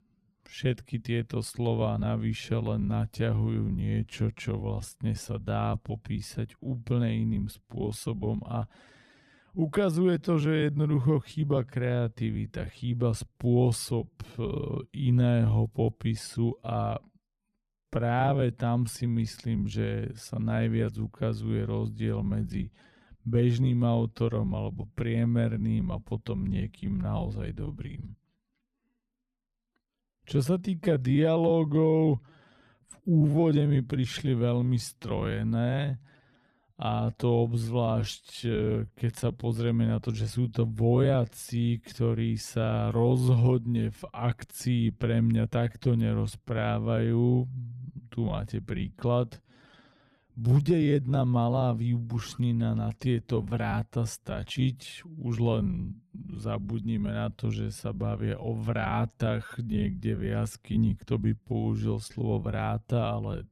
všetky tieto slova navyše len naťahujú niečo, čo vlastne sa dá popísať úplne iným spôsobom a ukazuje to, že jednoducho chýba kreativita, chýba spôsob iného popisu a práve tam si myslím, že sa najviac ukazuje rozdiel medzi bežným autorom alebo priemerným a potom niekým naozaj dobrým. Čo sa týka dialogov, v úvode mi prišli veľmi strojené, a to obzvlášť, keď sa pozrieme na to, že sú to vojaci, ktorí sa rozhodne v akcii pre mňa takto nerozprávajú. Tu máte príklad. Bude jedna malá výbušnina na tieto vráta stačiť? Už len zabudnime na to, že sa bavia o vrátach niekde v jasky, nikto by použil slovo vráta, ale